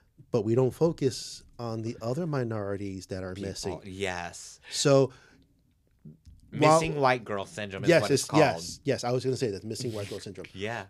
but we don't focus on the other minorities that are People. missing. Yes. So. Missing While, white girl syndrome. Is yes, what it's it's, called. yes, yes. I was going to say that missing white girl syndrome. yeah.